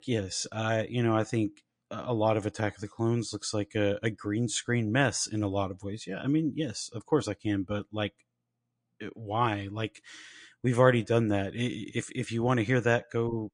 yes, I, uh, you know, I think a lot of attack of the clones looks like a, a green screen mess in a lot of ways. Yeah. I mean, yes, of course I can, but like, why? Like we've already done that. If if you want to hear that, go,